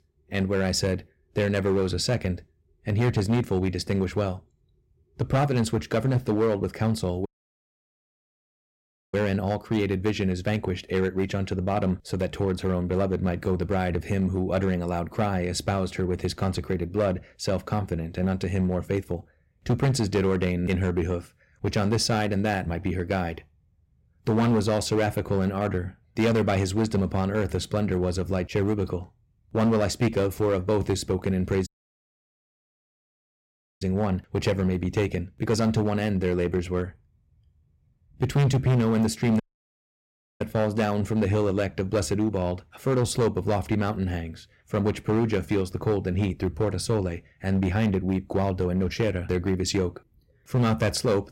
and where I said, There never rose a second, and here tis needful we distinguish well. The providence which governeth the world with counsel, wherein all created vision is vanquished ere it reach unto the bottom, so that towards her own beloved might go the bride of him who, uttering a loud cry, espoused her with his consecrated blood, self confident, and unto him more faithful, two princes did ordain in her behoof, which on this side and that might be her guide. The one was all seraphical in ardour, the other by his wisdom upon earth a splendour was of light cherubical. One will I speak of, for of both is spoken in praising one, whichever may be taken, because unto one end their labours were. Between Tupino and the stream that falls down from the hill elect of blessed Ubald, a fertile slope of lofty mountain hangs, from which Perugia feels the cold and heat through Porta Sole, and behind it weep Gualdo and Nocera their grievous yoke. From out that slope,